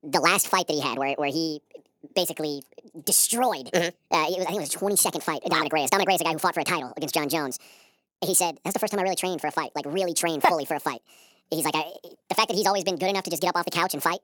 the last fight that he had, where where he basically destroyed. Mm-hmm. Uh, it was, I think, it was a 20 second fight. Dominic wow. Reyes, Dominic Reyes, a guy who fought for a title against John Jones. He said, "That's the first time I really trained for a fight, like really trained fully for a fight." He's like, I. The fact that he's always been good enough to just get up off the couch and fight,